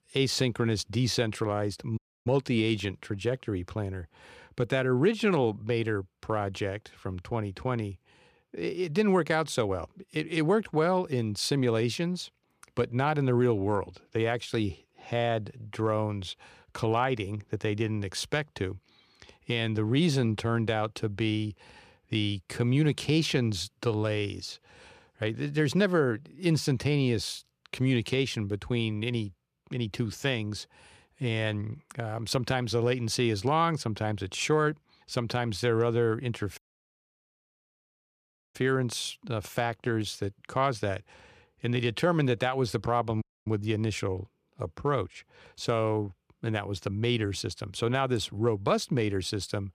asynchronous decentralized multi-agent trajectory planner but that original Mater project from 2020 it didn't work out so well it worked well in simulations but not in the real world they actually had drones colliding that they didn't expect to and the reason turned out to be the communications delays right there's never instantaneous communication between any any two things and um, sometimes the latency is long sometimes it's short sometimes there are other interference uh, factors that cause that and they determined that that was the problem with the initial approach so and that was the mater system so now this robust mater system